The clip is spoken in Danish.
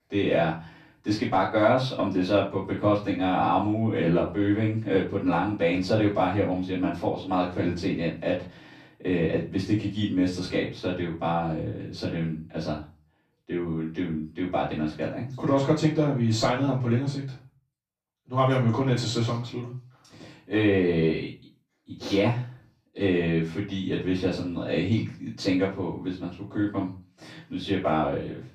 det er det skal bare gøres, om det så er på bekostninger af armu eller bøving øh, på den lange bane, så er det jo bare her, hvor man siger, at man får så meget kvalitet ind, at, øh, at hvis det kan give et mesterskab, så er det jo bare, øh, så er det jo en, altså det er, jo, det er, jo, det er jo bare det man skal. Ikke? Kunne du også godt tænke dig, at vi signede ham på længere sigt? Nu har vi ham jo kun til sæsonen slutter. Øh, ja, øh, fordi at hvis jeg sådan helt tænker på, hvis man skulle købe ham, nu siger jeg bare.